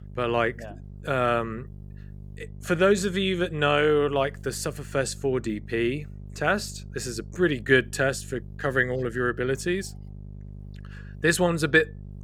but like yeah. um for those of you that know like the SufferFest 4dp Test. This is a pretty good test for covering all of your abilities. This one's a bit.